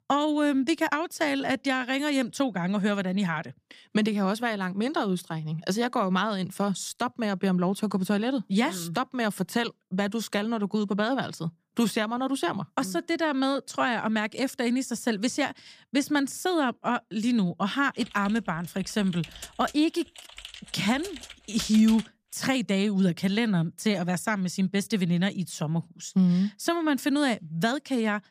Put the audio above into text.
Og vi øhm, kan aftale, at jeg ringer hjem to gange og hører, hvordan I har det. Men det kan jo også være i langt mindre udstrækning. Altså, jeg går jo meget ind for, stop med at bede om lov til at gå på toilettet. Mm. Ja, stop med at fortælle, hvad du skal, når du går ud på badeværelset. Du ser mig når du ser mig. Og så det der med tror jeg at mærke efter ind i sig selv. Hvis jeg hvis man sidder og lige nu og har et arme barn for eksempel og ikke kan hive tre dage ud af kalenderen til at være sammen med sine bedste veninder i et sommerhus, mm. så må man finde ud af hvad kan jeg